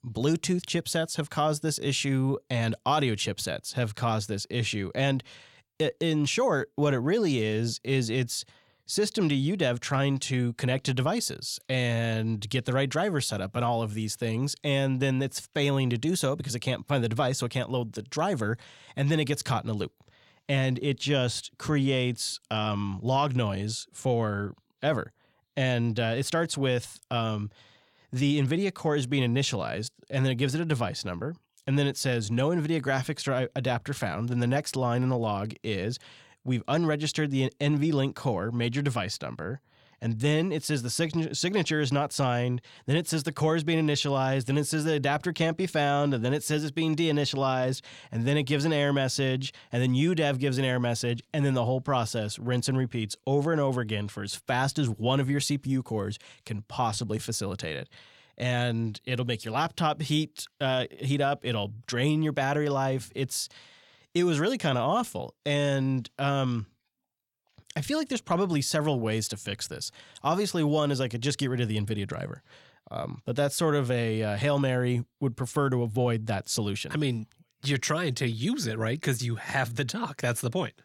Bluetooth chipsets have caused this issue, and audio chipsets have caused this issue. And in short, what it really is, is it's system to UDEV trying to connect to devices and get the right driver set up and all of these things. And then it's failing to do so because it can't find the device, so it can't load the driver. And then it gets caught in a loop. And it just creates um, log noise forever. And uh, it starts with. Um, the NVIDIA core is being initialized, and then it gives it a device number, and then it says, No NVIDIA graphics adapter found. Then the next line in the log is, We've unregistered the NVLink core, major device number. And then it says the sig- signature is not signed. Then it says the core is being initialized. Then it says the adapter can't be found. And then it says it's being deinitialized. And then it gives an error message. And then Udev gives an error message. And then the whole process rinses and repeats over and over again for as fast as one of your CPU cores can possibly facilitate it. And it'll make your laptop heat uh, heat up. It'll drain your battery life. It's it was really kind of awful. And. Um, I feel like there's probably several ways to fix this. Obviously, one is I could just get rid of the Nvidia driver, um, but that's sort of a uh, hail mary. Would prefer to avoid that solution. I mean, you're trying to use it, right? Because you have the dock. That's the point.